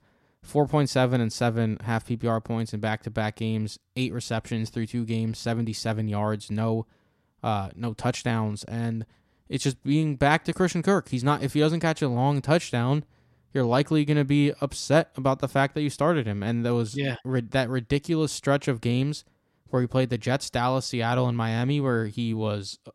4.7 and seven half ppr points in back-to-back games eight receptions through two games 77 yards no uh no touchdowns and it's just being back to Christian Kirk. He's not if he doesn't catch a long touchdown, you're likely gonna be upset about the fact that you started him. And those, yeah. rid, that ridiculous stretch of games where he played the Jets, Dallas, Seattle, and Miami where he was